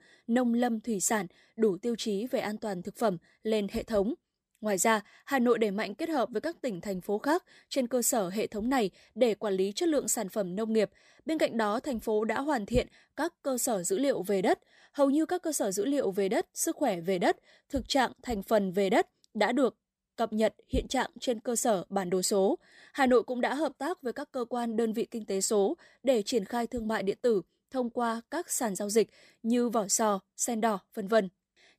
nông lâm thủy sản đủ tiêu chí về an toàn thực phẩm lên hệ thống. Ngoài ra, Hà Nội đẩy mạnh kết hợp với các tỉnh thành phố khác trên cơ sở hệ thống này để quản lý chất lượng sản phẩm nông nghiệp. Bên cạnh đó, thành phố đã hoàn thiện các cơ sở dữ liệu về đất. Hầu như các cơ sở dữ liệu về đất, sức khỏe về đất, thực trạng thành phần về đất đã được cập nhật hiện trạng trên cơ sở bản đồ số. Hà Nội cũng đã hợp tác với các cơ quan đơn vị kinh tế số để triển khai thương mại điện tử thông qua các sàn giao dịch như vỏ sò, sen đỏ, vân vân.